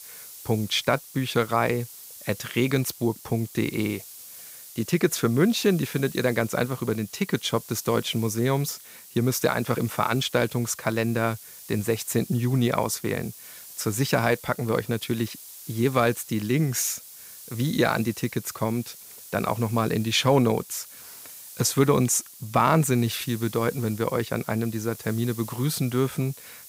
Die Tickets für München, die findet ihr dann ganz einfach über den Ticketshop des Deutschen Museums. Hier müsst ihr einfach im Veranstaltungskalender den 16. Juni auswählen. Zur Sicherheit packen wir euch natürlich jeweils die Links, wie ihr an die Tickets kommt. Dann auch nochmal in die Shownotes. Es würde uns wahnsinnig viel bedeuten, wenn wir euch an einem dieser Termine begrüßen dürfen.